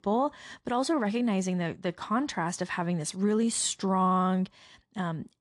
but also recognizing the the contrast of having this really strong um,